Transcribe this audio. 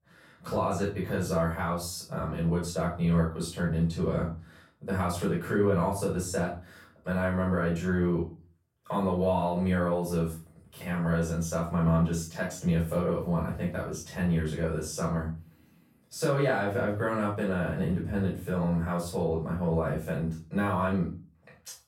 closet because our house um, in woodstock new york was turned into a the house for the crew and also the set and i remember i drew on the wall murals of cameras and stuff my mom just texted me a photo of one i think that was 10 years ago this summer so yeah i've, I've grown up in a, an independent film household my whole life and now i'm